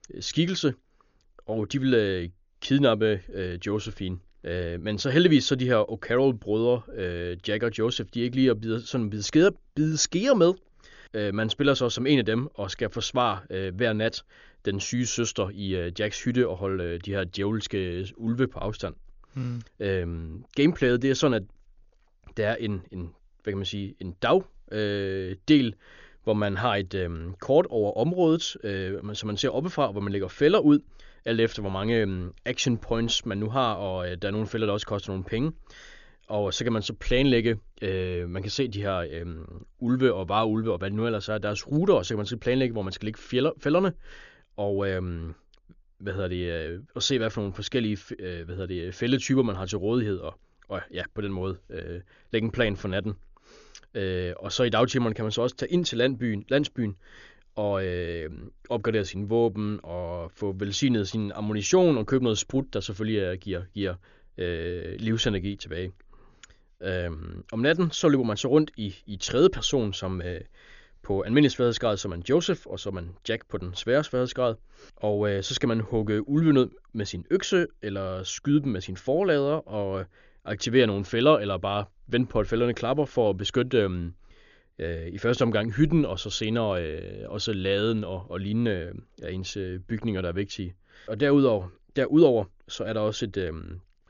skikkelse, og de vil... Øh, kidnappe øh, Josephine. Øh, men så heldigvis, så de her O'Carroll-brødre, øh, Jack og Joseph, de er ikke lige at blive bide, bide skæret bide skære med. Øh, man spiller så som en af dem, og skal forsvare øh, hver nat den syge søster i øh, Jacks hytte, og holde øh, de her djævelske ulve på afstand. Hmm. Øh, gameplayet, det er sådan, at der er en, en, hvad kan man sige, en DAW, øh, del, hvor man har et øh, kort over området, øh, som man ser oppefra, hvor man lægger fælder ud, alt efter hvor mange action points man nu har, og der er nogle fælder, der også koster nogle penge. Og så kan man så planlægge, øh, man kan se de her øh, ulve og ulve og hvad det nu ellers er deres ruter, og så kan man så planlægge, hvor man skal lægge fjeller, fælderne, og, øh, hvad hedder det, og se, hvad for nogle forskellige øh, hvad hedder det, fældetyper man har til rådighed, og, og ja, på den måde øh, lægge en plan for natten. Øh, og så i dagtimerne kan man så også tage ind til landbyen, landsbyen og øh, opgradere sine våben, og få velsignet sin ammunition, og købe noget sprut, der selvfølgelig er, giver, giver øh, livsenergi tilbage. Øh, om natten så løber man så rundt i i tredje person, som øh, på almindelig sværhedsgrad, som man Joseph, og så er man Jack på den svære sværhedsgrad. Og øh, så skal man hugge ulvene ned med sin økse, eller skyde dem med sin forlader, og øh, aktivere nogle fælder, eller bare vente på, at fælderne klapper, for at beskytte øh, i første omgang hytten, og så senere øh, også laden og, og lignende af ja, ens bygninger, der er vigtige. Og derudover, derudover så er der også et